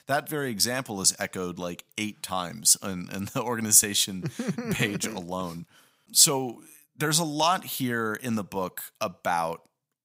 that very example is echoed like eight times in, in the organization page alone so there's a lot here in the book about